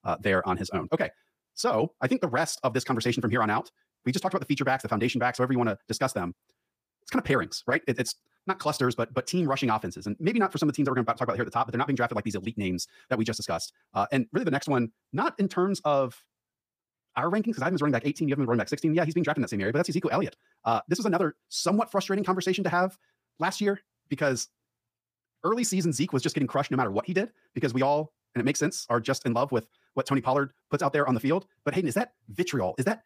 uh, there on his own. Okay, so I think the rest of this conversation from here on out, we just talked about the feature backs, the foundation backs, however you want to discuss them. It's kind of pairings, right? It, it's not clusters, but but team rushing offenses, and maybe not for some of the teams that we're going to talk about here at the top. But they're not being drafted like these elite names that we just discussed. Uh, and really, the next one, not in terms of our rankings, because I have him as running back eighteen. You have him as running back sixteen. Yeah, he's being drafted in that same area, but that's Ezekiel Elliott. Uh, this was another somewhat frustrating conversation to have last year because. Early season, Zeke was just getting crushed no matter what he did, because we all, and it makes sense, are just in love with what Tony Pollard puts out there on the field. But Hayden, is that vitriol? Is that